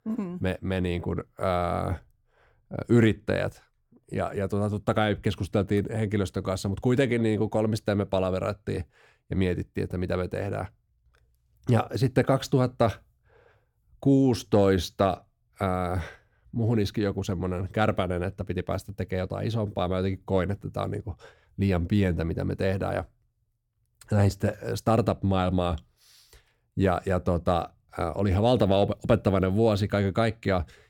me, me niin kuin, ää, yrittäjät. Ja, ja tota, totta kai keskusteltiin henkilöstön kanssa, mutta kuitenkin niin kuin kolmista me palaverattiin ja mietittiin, että mitä me tehdään. Ja sitten 2000. 16 äh, muhun iski joku kärpäinen, että piti päästä tekemään jotain isompaa. Mä jotenkin koin, että tämä on niin liian pientä, mitä me tehdään. Ja näin startup-maailmaa. Ja, ja tota, oli ihan valtava opettavainen vuosi kaiken kaikkiaan.